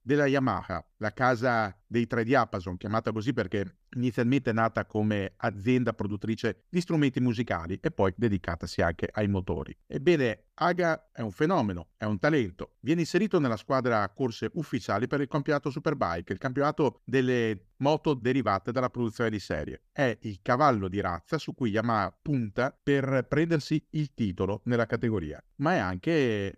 della Yamaha. La casa dei tre di Apason, chiamata così perché inizialmente è nata come azienda produttrice di strumenti musicali e poi dedicatasi anche ai motori. Ebbene, Aga è un fenomeno, è un talento. Viene inserito nella squadra a corse ufficiali per il campionato superbike, il campionato delle moto derivate dalla produzione di serie. È il cavallo di razza su cui Yamaha punta per prendersi il titolo nella categoria. Ma è anche